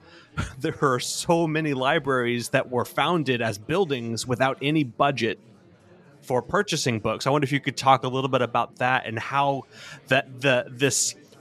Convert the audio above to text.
there are so many libraries that were founded as buildings without any budget for purchasing books i wonder if you could talk a little bit about that and how that the this